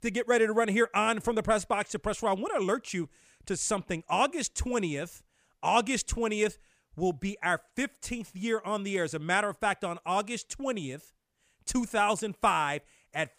to get ready to run here on from the press box to press row i want to alert you to something august 20th august 20th will be our 15th year on the air as a matter of fact on august 20th 2005 at